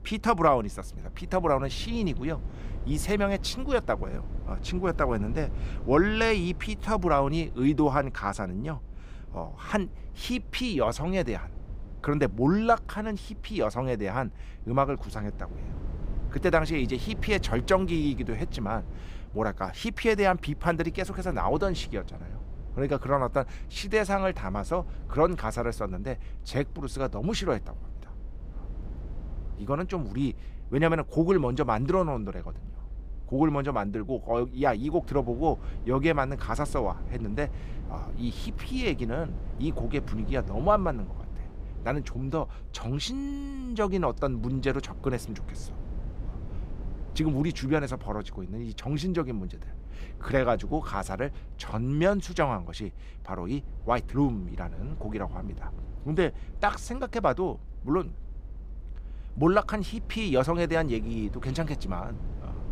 피터 브라운이 썼습니다. 피터 브라운은 시인이고요. 이세 명의 친구였다고 해요. 어, 친구였다고 했는데 원래 이 피터 브라운이 의도한 가사는요. 어, 한 히피 여성에 대한. 그런데 몰락하는 히피 여성에 대한 음악을 구상했다고 해요. 그때 당시에 이제 히피의 절정기이기도 했지만 뭐랄까 히피에 대한 비판들이 계속해서 나오던 시기였잖아요. 그러니까 그런 어떤 시대상을 담아서 그런 가사를 썼는데, 잭 브루스가 너무 싫어했다고 합니다. 이거는 좀 우리, 왜냐하면 곡을 먼저 만들어 놓은 노래거든요. 곡을 먼저 만들고, 어, 야, 이곡 들어보고, 여기에 맞는 가사 써와. 했는데, 어, 이 히피 얘기는 이 곡의 분위기가 너무 안 맞는 것 같아. 나는 좀더 정신적인 어떤 문제로 접근했으면 좋겠어. 지금 우리 주변에서 벌어지고 있는 이 정신적인 문제들. 그래가지고 가사를 전면 수정한 것이 바로 이 White Room 이라는 곡이라고 합니다. 근데 딱 생각해봐도, 물론, 몰락한 히피 여성에 대한 얘기도 괜찮겠지만,